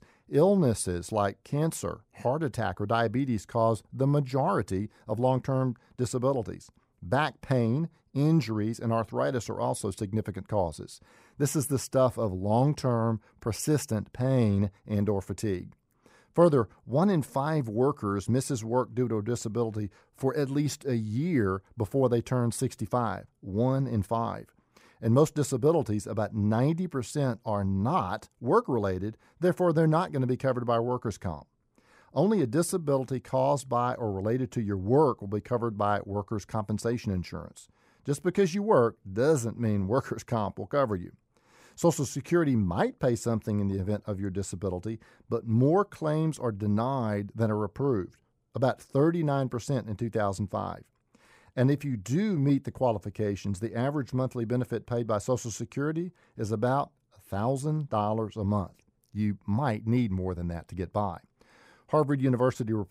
illnesses like cancer, heart attack, or diabetes cause the majority of long term disabilities. Back pain, injuries, and arthritis are also significant causes. This is the stuff of long-term, persistent pain and/or fatigue. Further, one in five workers misses work due to a disability for at least a year before they turn 65. One in five. And most disabilities, about 90%, are not work-related, therefore, they're not going to be covered by workers' comp. Only a disability caused by or related to your work will be covered by workers' compensation insurance. Just because you work doesn't mean workers' comp will cover you. Social Security might pay something in the event of your disability, but more claims are denied than are approved, about 39% in 2005. And if you do meet the qualifications, the average monthly benefit paid by Social Security is about $1,000 a month. You might need more than that to get by. Harvard University